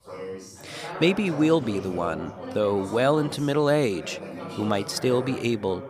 Maybe we'll be the one, though well into middle age, who might still be able